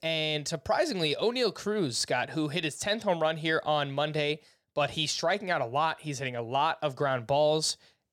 and surprisingly, O'Neal Cruz Scott, who hit his tenth home run here on Monday, but he's striking out a lot. He's hitting a lot of ground balls.